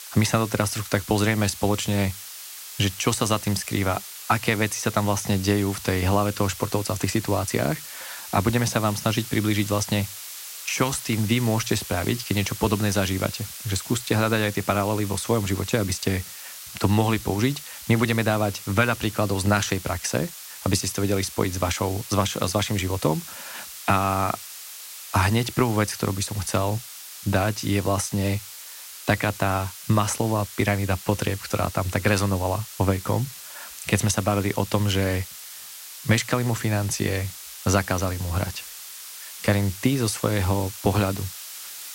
A my sa do to teraz trošku tak pozrieme spoločne, že čo sa za tým skrýva, aké veci sa tam vlastne dejú v tej hlave toho športovca v tých situáciách. A budeme sa vám snažiť približiť, vlastne, čo s tým vy môžete spraviť, keď niečo podobné zažívate. Takže skúste hľadať aj tie paralely vo svojom živote, aby ste to mohli použiť. My budeme dávať veľa príkladov z našej praxe, aby ste si to vedeli spojiť s, vašou, s, vaš, s vašim životom. A, a hneď prvú vec, ktorú by som chcel dať je vlastne taká tá maslová pyramída potrieb, ktorá tam tak rezonovala o vekom. Keď sme sa bavili o tom, že meškali mu financie, zakázali mu hrať. Karin, ty zo svojho pohľadu